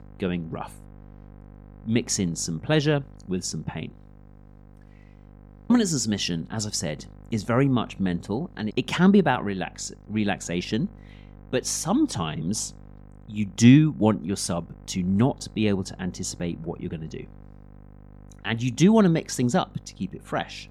going rough. Mix in some pleasure with some pain. mission as I've said is very much mental, and it can be about relax- relaxation, but sometimes you do want your sub to not be able to anticipate what you're going to do, and you do want to mix things up to keep it fresh.